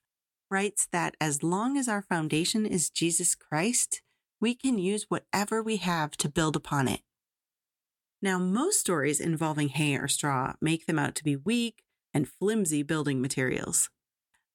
writes that as long as our foundation is Jesus Christ, we can use whatever we have to build upon it. Now, most stories involving hay or straw make them out to be weak. And flimsy building materials.